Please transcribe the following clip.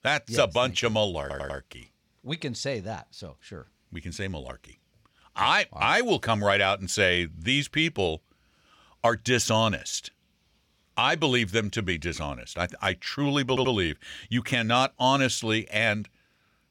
That's yes, a bunch of malarkey. We can say that. So sure, we can say malarkey. I honestly. I will come right out and say these people are dishonest. I believe them to be dishonest. I, I truly believe you cannot honestly and